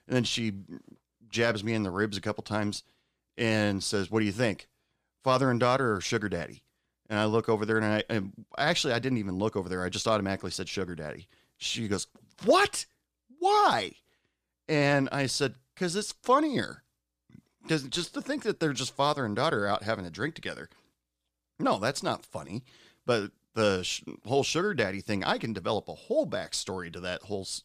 and then she jabs me in the ribs a couple times and says what do you think father and daughter or sugar daddy and i look over there and i and actually i didn't even look over there i just automatically said sugar daddy she goes what why and i said cuz it's funnier does, just to think that they're just father and daughter out having a drink together no that's not funny but the sh- whole sugar daddy thing i can develop a whole backstory to that